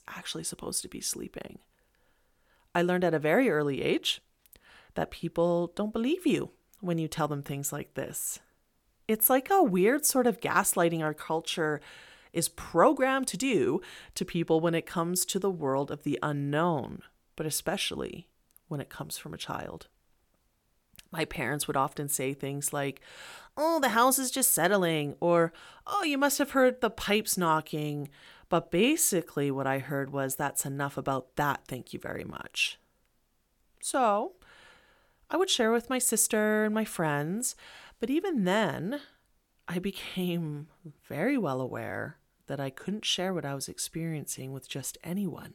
actually supposed to be sleeping. I learned at a very early age that people don't believe you when you tell them things like this. It's like a weird sort of gaslighting our culture is programmed to do to people when it comes to the world of the unknown, but especially when it comes from a child. My parents would often say things like, Oh, the house is just settling, or Oh, you must have heard the pipes knocking. But basically, what I heard was that's enough about that, thank you very much. So I would share with my sister and my friends, but even then, I became very well aware that I couldn't share what I was experiencing with just